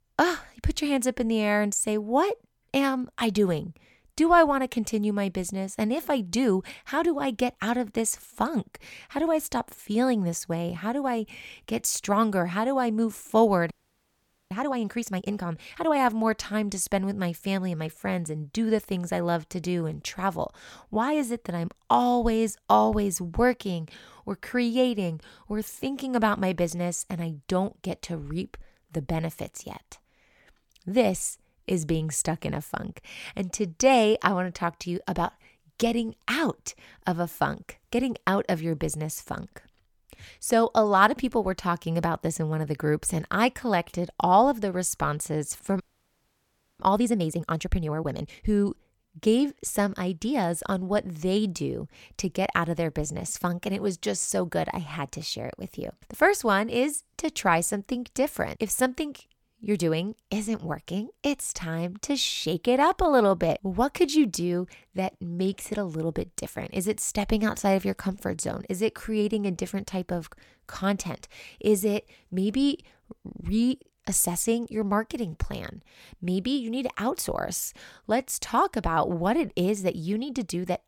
oh you put your hands up in the air and say what am i doing do I want to continue my business? And if I do, how do I get out of this funk? How do I stop feeling this way? How do I get stronger? How do I move forward? How do I increase my income? How do I have more time to spend with my family and my friends and do the things I love to do and travel? Why is it that I'm always always working or creating or thinking about my business and I don't get to reap the benefits yet? This is being stuck in a funk. And today I want to talk to you about getting out of a funk, getting out of your business funk. So a lot of people were talking about this in one of the groups, and I collected all of the responses from all these amazing entrepreneur women who gave some ideas on what they do to get out of their business funk. And it was just so good, I had to share it with you. The first one is to try something different. If something you're doing isn't working, it's time to shake it up a little bit. What could you do that makes it a little bit different? Is it stepping outside of your comfort zone? Is it creating a different type of content? Is it maybe reassessing your marketing plan? Maybe you need to outsource. Let's talk about what it is that you need to do that